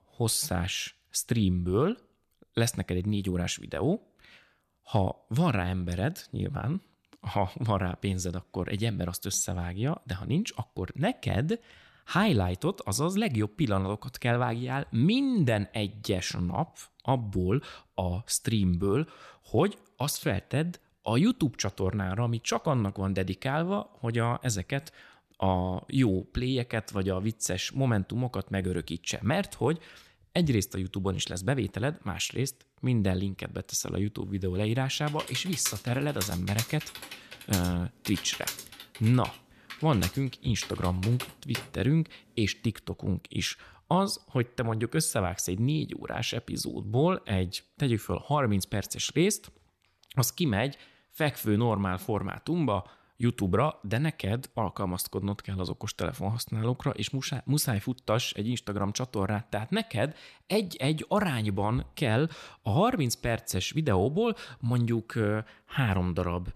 hosszás streamből lesz neked egy négy órás videó, ha van rá embered, nyilván, ha van rá pénzed, akkor egy ember azt összevágja, de ha nincs, akkor neked highlightot, azaz legjobb pillanatokat kell vágjál minden egyes nap abból a streamből, hogy azt felted a YouTube csatornára, ami csak annak van dedikálva, hogy a, ezeket a jó pléjeket vagy a vicces momentumokat megörökítse. Mert hogy? Egyrészt a YouTube-on is lesz bevételed, másrészt minden linket beteszel a YouTube videó leírásába, és visszatereled az embereket uh, twitch Na, van nekünk Instagramunk, Twitterünk, és TikTokunk is. Az, hogy te mondjuk összevágsz egy négy órás epizódból egy, tegyük fel, 30 perces részt, az kimegy, fekvő normál formátumba, YouTube-ra, de neked alkalmazkodnod kell az okos telefonhasználókra, és muszáj futtas egy Instagram csatorrá tehát neked egy-egy arányban kell a 30 perces videóból mondjuk három darab